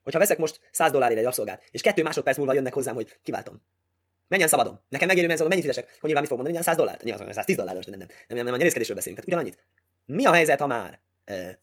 Hogyha veszek most 100 dollárért egy rabszolgát, és kettő másodperc múlva jönnek hozzám, hogy kiváltom. Menjen szabadom. Nekem megérő menni mennyit fizesek? Akkor nyilván mit fogok mondani? Nyilván 100 dollárt. Nyilván 110 dollár, de, most, de nem, nem, nem, nem, nem a nyerészkedésről beszélünk. Tehát ugyanannyit. Mi a helyzet, ha már